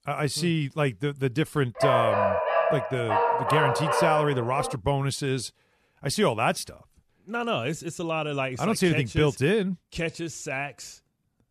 I, I see hmm. like the the different, um, like the the guaranteed salary, the roster bonuses. I see all that stuff. No, no, it's it's a lot of like. I don't like see anything catches, built in. Catches sacks.